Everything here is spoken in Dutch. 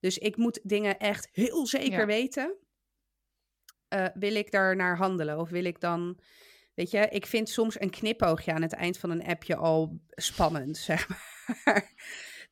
Dus ik moet dingen echt heel zeker ja. weten. Uh, wil ik daar naar handelen, of wil ik dan, weet je, ik vind soms een knipoogje aan het eind van een appje al spannend, zeg